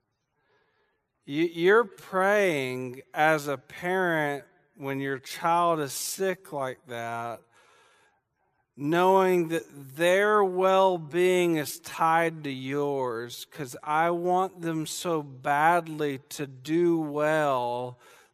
You're praying as a parent when your child is sick like that knowing that their well-being is tied to yours because i want them so badly to do well